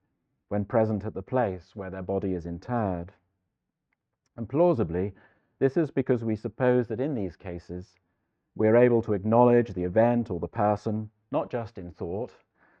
when present at the place where their body is interred. And plausibly, this is because we suppose that in these cases, we are able to acknowledge the event or the person not just in thought.